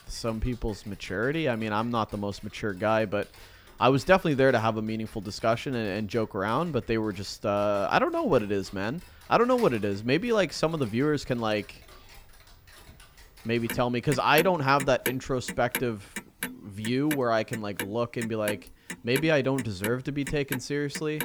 some people's maturity i mean i'm not the most mature guy but i was definitely there to have a meaningful discussion and, and joke around but they were just uh i don't know what it is man i don't know what it is maybe like some of the viewers can like maybe tell me because i don't have that introspective view where i can like look and be like maybe i don't deserve to be taken seriously